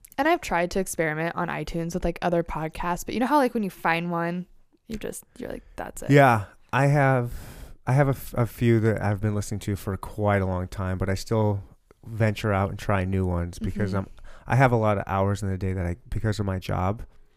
And I've tried to experiment on iTunes with like other podcasts, but you know how like when you find one, you just you're like that's it. Yeah, I have I have a, f- a few that I've been listening to for quite a long time, but I still venture out and try new ones because mm-hmm. I'm I have a lot of hours in the day that I because of my job.